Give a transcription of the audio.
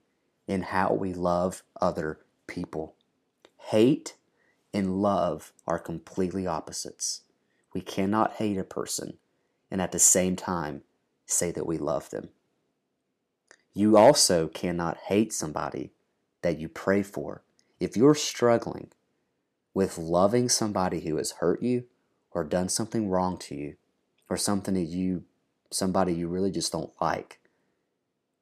in how we love other people hate and love are completely opposites we cannot hate a person and at the same time say that we love them you also cannot hate somebody that you pray for if you're struggling with loving somebody who has hurt you or done something wrong to you or something that you somebody you really just don't like